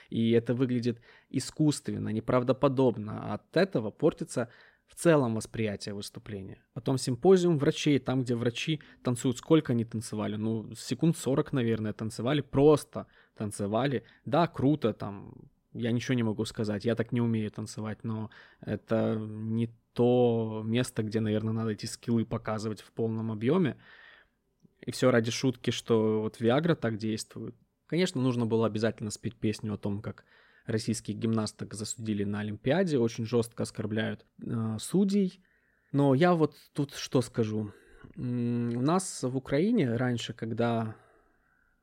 и это выглядит искусственно неправдоподобно от этого портится в целом восприятие выступления потом симпозиум врачей там где врачи танцуют сколько они танцевали ну секунд 40 наверное танцевали просто танцевали да круто там я ничего не могу сказать я так не умею танцевать но это не то место где наверное надо эти скиллы показывать в полном объеме и все ради шутки, что вот Виагра так действует. Конечно, нужно было обязательно спеть песню о том, как российских гимнасток засудили на Олимпиаде. Очень жестко оскорбляют э, судей. Но я вот тут что скажу. У нас в Украине раньше, когда